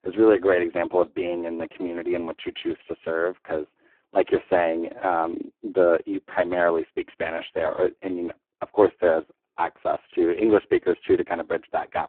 is really a great example of being in the community and what you choose to serve. Because, like you're saying, um, the you primarily speak Spanish there, or, and you know, of course, there's access to English speakers too to kind of bridge that